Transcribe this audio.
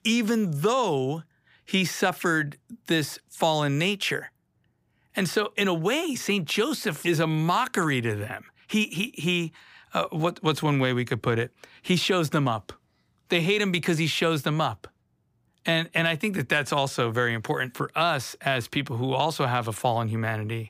even though he suffered this fallen nature and so in a way saint joseph is a mockery to them he he he uh, what what's one way we could put it he shows them up they hate him because he shows them up and and I think that that's also very important for us as people who also have a fallen humanity,